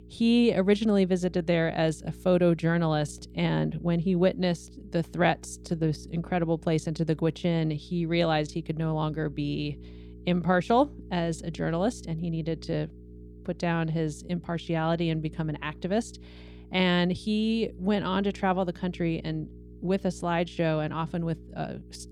he originally visited there as a photojournalist, and when he witnessed the threats to this incredible place and to the Gwich'in, he realized he could no longer be impartial as a journalist, and he needed to put down his impartiality and become an activist. And he went on to travel the country and with a slideshow and often with a,